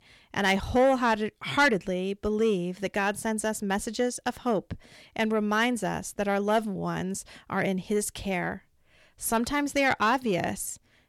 and I wholeheartedly believe that God sends us messages of hope, and reminds us that our loved ones are in His care. Sometimes they are obvious,